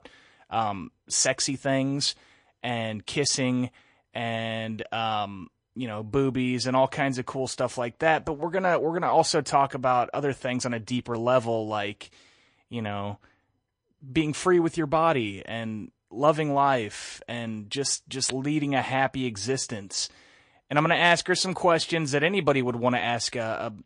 um, sexy things and kissing and um, you know boobies and all kinds of cool stuff like that but we're gonna we're gonna also talk about other things on a deeper level like you know, being free with your body and loving life and just just leading a happy existence. And I'm going to ask her some questions that anybody would want to ask a, a